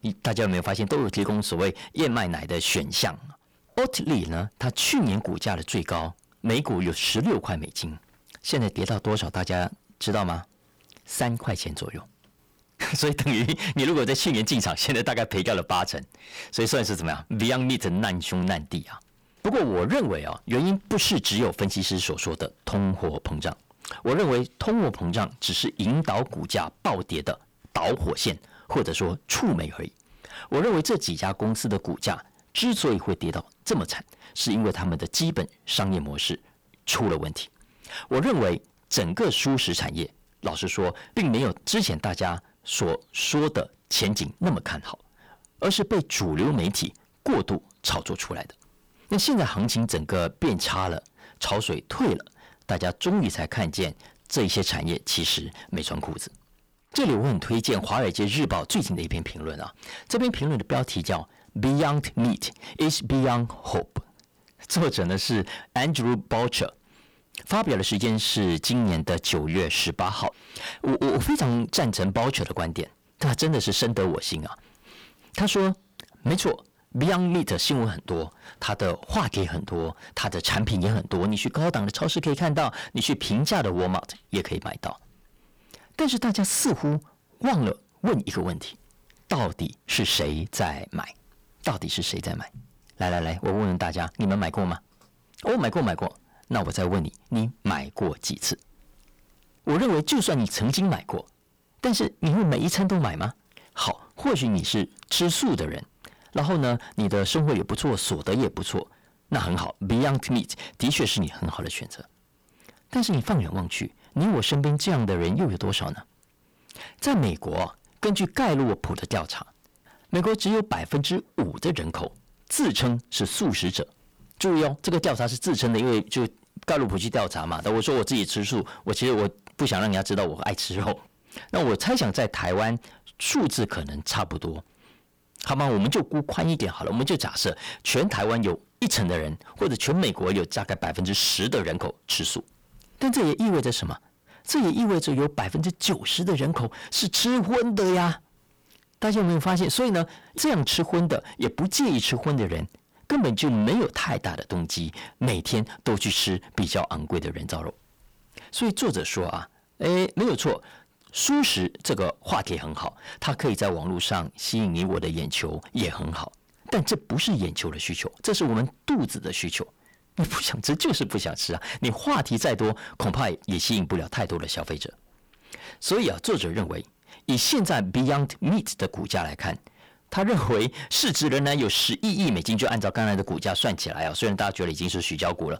大家有没有发现都有提供所谓燕麦奶的选项？Oatly 呢？它去年股价的最高每股有十六块美金，现在跌到多少？大家知道吗？三块钱左右。所以等于你如果在去年进场，现在大概赔掉了八成，所以算是怎么样？Beyond Meat 难兄难弟啊。不过我认为啊，原因不是只有分析师所说的通货膨胀，我认为通货膨胀只是引导股价暴跌的。导火线或者说触媒而已。我认为这几家公司的股价之所以会跌到这么惨，是因为他们的基本商业模式出了问题。我认为整个舒适产业，老实说，并没有之前大家所说的前景那么看好，而是被主流媒体过度炒作出来的。那现在行情整个变差了，潮水退了，大家终于才看见这些产业其实没穿裤子。这里我很推荐《华尔街日报》最近的一篇评论啊，这篇评论的标题叫《Beyond Meat Is Beyond Hope》，作者呢是 Andrew b o u c h e r 发表的时间是今年的九月十八号。我我我非常赞成 b o u c h e r 的观点，他真的是深得我心啊。他说：“没错，Beyond Meat 的新闻很多，它的话题很多，它的产品也很多。你去高档的超市可以看到，你去平价的 Walmart 也可以买到。”但是大家似乎忘了问一个问题：到底是谁在买？到底是谁在买？来来来，我问问大家，你们买过吗？我、哦、买过，买过。那我再问你，你买过几次？我认为，就算你曾经买过，但是你会每一餐都买吗？好，或许你是吃素的人，然后呢，你的生活也不错，所得也不错，那很好。Beyond Meat 的确是你很好的选择。但是你放眼望去。你我身边这样的人又有多少呢？在美国，根据盖洛普的调查，美国只有百分之五的人口自称是素食者。注意哦，这个调查是自称的，因为就盖洛普去调查嘛。但我说我自己吃素，我其实我不想让人家知道我爱吃肉。那我猜想在台湾数字可能差不多。好吗？我们就估宽一点好了，我们就假设全台湾有一成的人，或者全美国有大概百分之十的人口吃素。但这也意味着什么？这也意味着有百分之九十的人口是吃荤的呀！大家有没有发现？所以呢，这样吃荤的，也不介意吃荤的人，根本就没有太大的动机，每天都去吃比较昂贵的人造肉。所以作者说啊，哎，没有错，素食这个话题很好，它可以在网络上吸引你我的眼球，也很好。但这不是眼球的需求，这是我们肚子的需求。你不想吃就是不想吃啊！你话题再多，恐怕也吸引不了太多的消费者。所以啊，作者认为，以现在 Beyond Meat 的股价来看，他认为市值仍然有十亿亿美金。就按照刚才的股价算起来啊，虽然大家觉得已经是虚交股